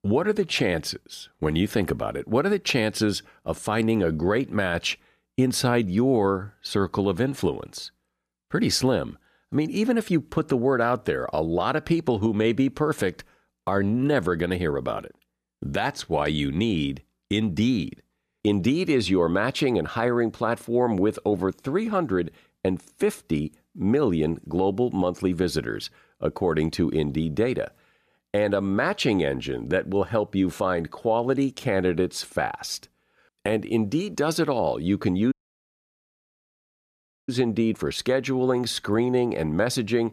what are the chances when you think about it what are the chances of finding a great match. Inside your circle of influence. Pretty slim. I mean, even if you put the word out there, a lot of people who may be perfect are never going to hear about it. That's why you need Indeed. Indeed is your matching and hiring platform with over 350 million global monthly visitors, according to Indeed data, and a matching engine that will help you find quality candidates fast. And Indeed does it all. You can use Indeed for scheduling, screening, and messaging